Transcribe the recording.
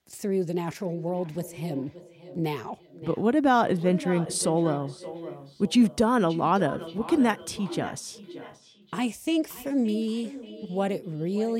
through the natural world with him now. But what about adventuring solo, which you've done a lot of? What can that teach us? I think for me, what it